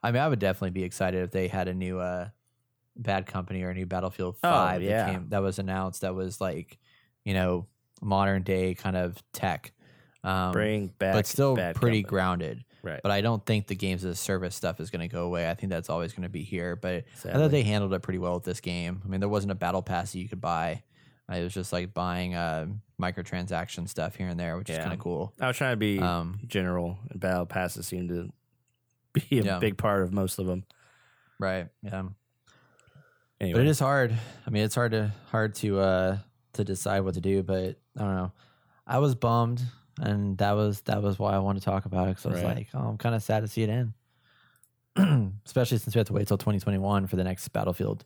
I mean, I would definitely be excited if they had a new uh, bad company or a new Battlefield Five oh, that, yeah. came, that was announced that was like you know modern day kind of tech. Um, Bring back, but still bad pretty company. grounded. Right. But I don't think the games as a service stuff is going to go away. I think that's always going to be here. But exactly. I thought they handled it pretty well with this game. I mean, there wasn't a battle pass that you could buy. It was just like buying uh, microtransaction stuff here and there, which yeah. is kind of cool. I was trying to be um, general. Battle passes seem to be a yeah. big part of most of them, right? Yeah. Anyway. But it is hard. I mean, it's hard to hard to uh to decide what to do. But I don't know. I was bummed. And that was that was why I wanted to talk about it. because I was right. like, oh, I'm kinda sad to see it in. Especially since we have to wait till twenty twenty one for the next battlefield